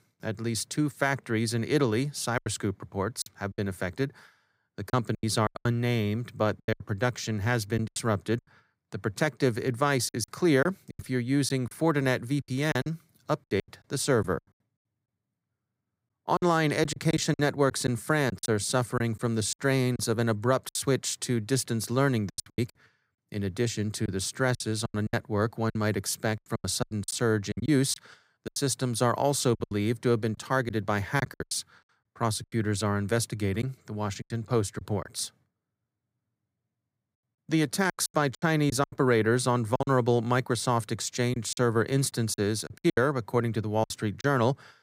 At least two factories in Italy, Cyberscoop reports, have been affected. The companies are unnamed, but their production has been disrupted. The protective advice is clear if you're using Fortinet VPN, update the server. Online education networks in France are suffering from the strains of an abrupt switch to distance learning this week. In addition to the stresses on a network one might expect from a sudden surge in use, the systems are also believed to have been targeted by hackers. Prosecutors are investigating, the Washington Post reports. The attacks by Chinese operators on vulnerable Microsoft Exchange server instances appear, according to the Wall Street Journal,